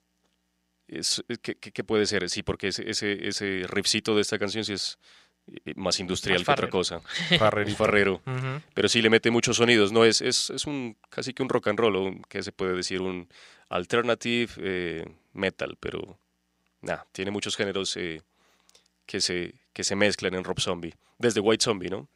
es... ¿Qué, qué, qué puede ser, sí, porque ese ese ese de esta canción sí es más industrial más que otra cosa, Farrero, un Farrero, uh-huh. pero sí le mete muchos sonidos, no es es es un casi que un rock and roll, que se puede decir un alternative eh, metal, pero nada, tiene muchos géneros eh, que se, que se mezclan en Rob Zombie. Desde White Zombie, ¿no?